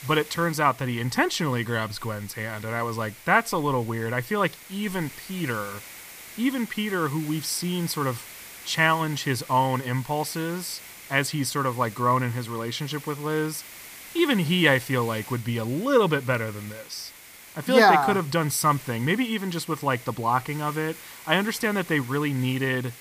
but it turns out that he intentionally grabs Gwen's hand and I was like, that's a little weird. I feel like even Peter, even Peter who we've seen sort of challenge his own impulses, as he's sort of like grown in his relationship with Liz, even he, I feel like, would be a little bit better than this. I feel yeah. like they could have done something, maybe even just with like the blocking of it. I understand that they really needed